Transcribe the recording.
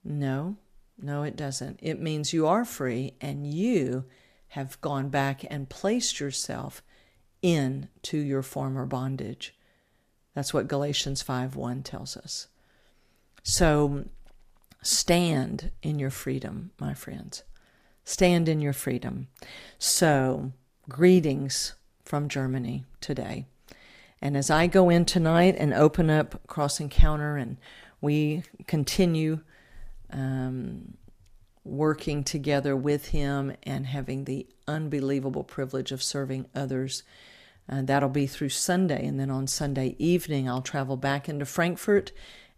no no it doesn't it means you are free and you have gone back and placed yourself in to your former bondage that's what galatians 5:1 tells us so stand in your freedom my friends stand in your freedom so Greetings from Germany today. And as I go in tonight and open up Cross Encounter, and, and we continue um, working together with him and having the unbelievable privilege of serving others, uh, that'll be through Sunday. And then on Sunday evening, I'll travel back into Frankfurt